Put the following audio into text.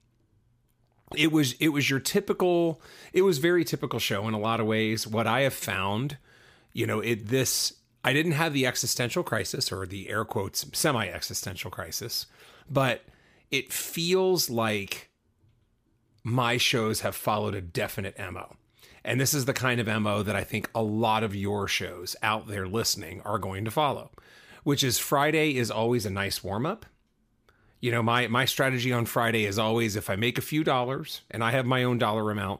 it was it was your typical it was very typical show in a lot of ways what i have found you know it this i didn't have the existential crisis or the air quotes semi-existential crisis but it feels like my shows have followed a definite MO. And this is the kind of MO that I think a lot of your shows out there listening are going to follow. Which is Friday is always a nice warm up. You know, my my strategy on Friday is always if I make a few dollars and I have my own dollar